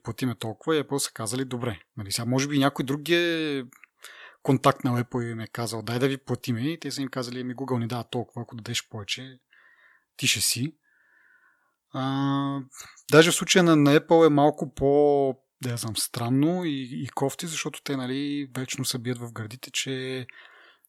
платиме толкова и Apple са казали, добре. Нали? Сега може би някой друг е контакт на Apple и е казал, дай да ви платиме. И те са им казали, ми, Google ни дава толкова, ако дадеш повече тише си. А, даже в случая на, на Apple е малко по, да знам, странно и, и кофти, защото те, нали, вечно се бият в градите, че